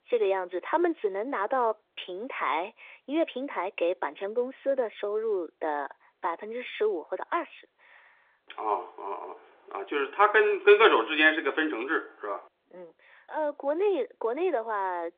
这个样子，他们只能拿到平台音乐平台给版权公司的收入的百分之十五或者二十、哦。哦哦哦，啊！就是他跟跟歌手之间是个分成制，是吧？嗯，呃，国内国内的话，